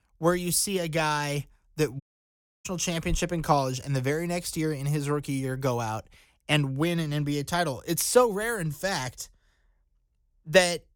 where you see a guy that national championship in college and the very next year in his rookie year go out and win an NBA title. It's so rare in fact that